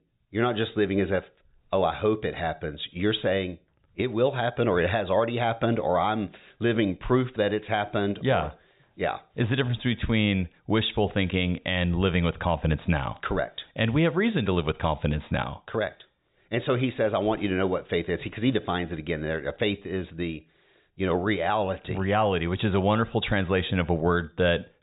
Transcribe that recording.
you're not just living as if, oh, I hope it happens. You're saying it will happen or it has already happened or I'm living proof that it's happened. Yeah. Or, yeah. Is the difference between wishful thinking and living with confidence now. Correct. And we have reason to live with confidence now. Correct. And so he says, I want you to know what faith is because he, he defines it again there. Faith is the you know, reality. Reality, which is a wonderful translation of a word that